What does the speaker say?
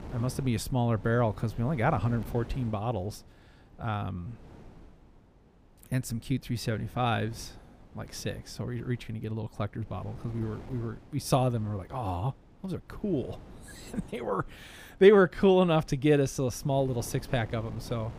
it must have been a smaller barrel cuz we only got 114 bottles um and some Q375s like six so we reaching to get a little collector's bottle cuz we were we were we saw them and were like oh those are cool and they were they were cool enough to get us a small little six pack of them so uh,